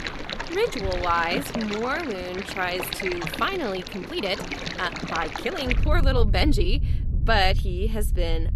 Ritual-wise, Morlun tries to finally complete it uh, by killing poor little Benji, but he has been